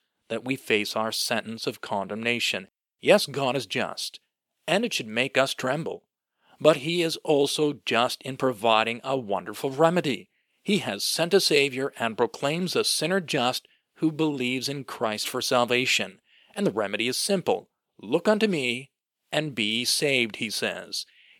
that we face our sentence of condemnation. Yes, God is just, and it should make us tremble, but He is also just in providing a wonderful remedy. He has sent a Savior and proclaims a sinner just who believes in Christ for salvation, and the remedy is simple. Look unto me and be saved, He says.